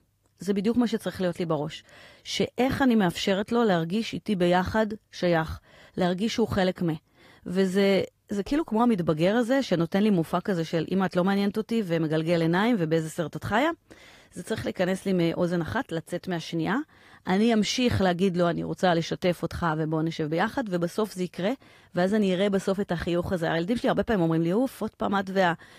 זה בדיוק מה שצריך להיות לי בראש. שאיך אני מאפשרת לו להרגיש איתי ביחד שייך. להרגיש שהוא חלק מה. וזה כאילו כמו המתבגר הזה, שנותן לי מופע כזה של אמא, את לא מעניינת אותי, ומגלגל עיניים, ובאיזה סרט את חיה. זה צריך להיכנס לי מאוזן אחת, לצאת מהשנייה. אני אמשיך להגיד לו, אני רוצה לשתף אותך ובואו נשב ביחד, ובסוף זה יקרה, ואז אני אראה בסוף את החיוך הזה. הילדים שלי הרבה פעמים אומרים לי, אוף, עוד פעם את